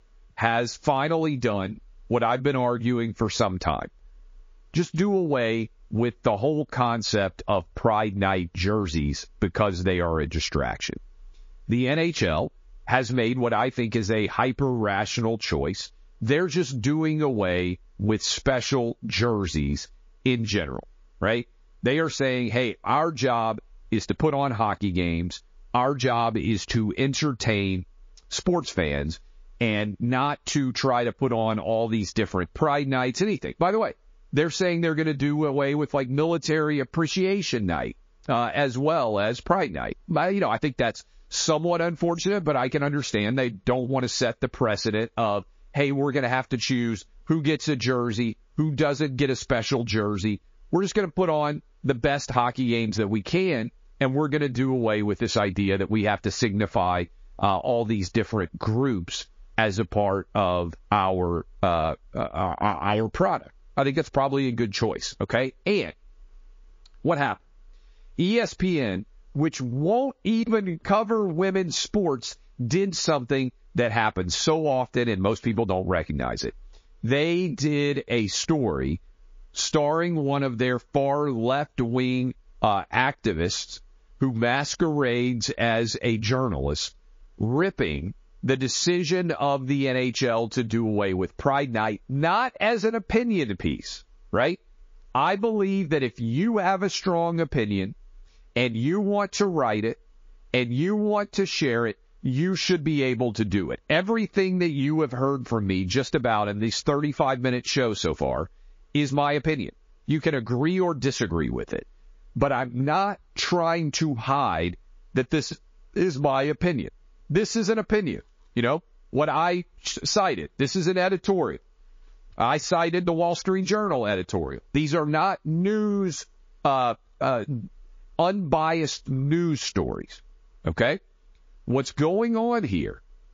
has finally done what I've been arguing for some time just do away with the whole concept of Pride night jerseys because they are a distraction. The NHL has made what I think is a hyper rational choice. They're just doing away with special jerseys. In general, right? They are saying, hey, our job is to put on hockey games. Our job is to entertain sports fans and not to try to put on all these different pride nights, anything. By the way, they're saying they're going to do away with like military appreciation night uh, as well as pride night. But, you know, I think that's somewhat unfortunate, but I can understand they don't want to set the precedent of, hey, we're going to have to choose. Who gets a jersey? Who doesn't get a special jersey? We're just going to put on the best hockey games that we can, and we're going to do away with this idea that we have to signify uh, all these different groups as a part of our uh, uh, our product. I think that's probably a good choice. Okay, and what happened? ESPN, which won't even cover women's sports, did something that happens so often, and most people don't recognize it. They did a story starring one of their far left wing uh, activists who masquerades as a journalist, ripping the decision of the NHL to do away with Pride Night, not as an opinion piece, right? I believe that if you have a strong opinion and you want to write it and you want to share it, you should be able to do it. Everything that you have heard from me just about in these 35-minute show so far is my opinion. You can agree or disagree with it. But I'm not trying to hide that this is my opinion. This is an opinion. You know, what I sh- cited. This is an editorial. I cited the Wall Street Journal editorial. These are not news, uh, uh, unbiased news stories. Okay? What's going on here?